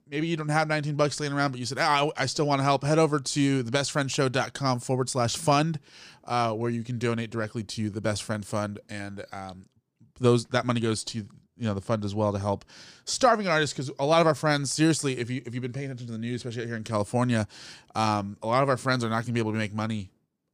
maybe you don't have 19 bucks laying around, but you said, oh, I still want to help head over to the best friend forward slash fund, uh, where you can donate directly to the best friend fund. And, um, those, that money goes to, you know, the fund as well to help starving artists. Cause a lot of our friends, seriously, if you, if you've been paying attention to the news, especially out here in California, um, a lot of our friends are not gonna be able to make money, uh,